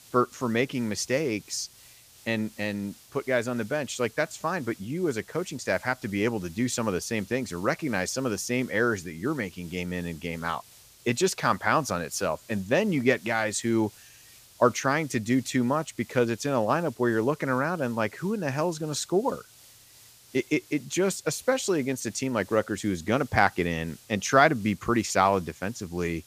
for, for making mistakes and and put guys on the bench. Like that's fine. But you as a coaching staff have to be able to do some of the same things or recognize some of the same errors that you're making game in and game out. It just compounds on itself. And then you get guys who are trying to do too much because it's in a lineup where you're looking around and like, who in the hell is going to score? It, it, it just especially against a team like Rutgers who is gonna pack it in and try to be pretty solid defensively,